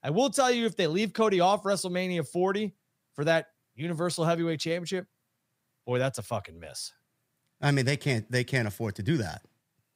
I will tell you if they leave Cody off WrestleMania 40 for that, Universal Heavyweight Championship? Boy, that's a fucking miss. I mean, they can't, they can't afford to do that.